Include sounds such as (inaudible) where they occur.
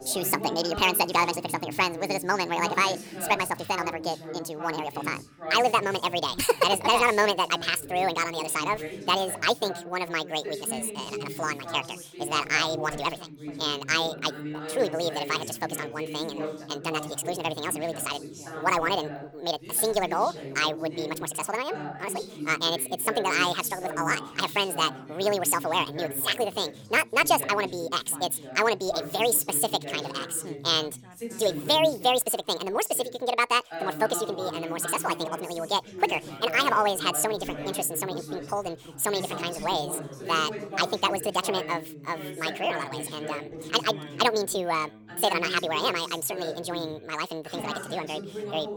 choose something? Maybe your parents said you got to eventually fix something, or friends. Was there this moment where you are like, if I spread myself too thin, I'll never get into one area full time? I live that moment every day. That is (laughs) okay. that is not a moment that I passed through and got on the other side of. That is, I think one of my great weaknesses and a, and a flaw in my character is that I want to do everything, and I I truly believe that if I had just focused on one thing and and done that to the exclusion of everything else, and really decided what I wanted and made it a, a singular goal, I would be much more successful than I am honestly uh, and it's it's something that i have struggled with a lot i have friends that really were self-aware and knew exactly the thing not not just i want to be x it's i want to be a very specific kind of x hmm. and do a very, very specific thing, and the more specific you can get about that, the more focused you can be, and the more successful I think ultimately you will get quicker. And I have always had so many different interests and in so many in being pulled in so many different kinds of ways that I think that was to the detriment of of my career in a lot of ways. And um, I, I I don't mean to uh, say that I'm not happy where I am. I I'm certainly enjoying my life and the things that I get to do. I'm very very